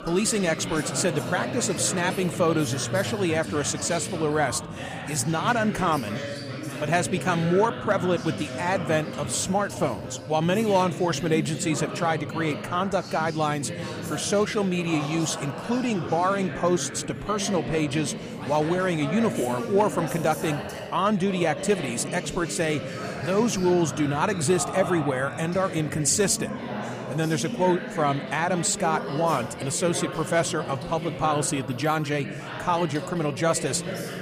policing experts said the practice of snapping photos especially after a successful arrest is not uncommon but has become more prevalent with the advent of smartphones while many law enforcement agencies have tried to create conduct guidelines for social media use including barring posts to personal pages while wearing a uniform or from conducting on duty activities, experts say those rules do not exist everywhere and are inconsistent. And then there's a quote from Adam Scott Want, an associate professor of public policy at the John Jay College of Criminal Justice.